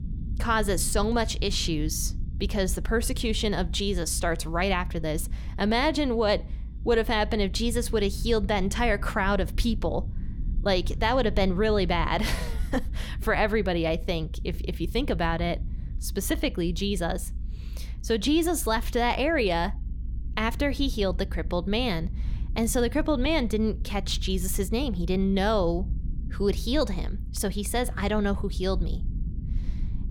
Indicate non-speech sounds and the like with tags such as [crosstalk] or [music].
causes so much issues because the persecution of Jesus starts right after this. Imagine what. Would have happened if Jesus would have healed that entire crowd of people. Like that would have been really bad [laughs] for everybody, I think, if, if you think about it, specifically Jesus. So Jesus left that area after he healed the crippled man. And so the crippled man didn't catch Jesus' name. He didn't know who had healed him. So he says, I don't know who healed me.